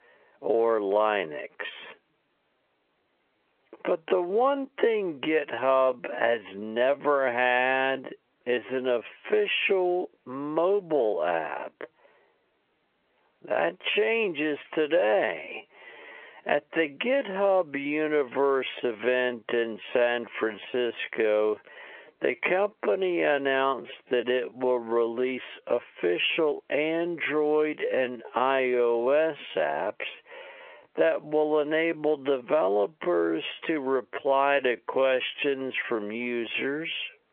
or Linux. But the one thing GitHub has never had is an official mobile app. That changes today. At the GitHub Universe event in San Francisco, the company announced that it will release official Android and iOS apps that will enable developers to reply to questions from users,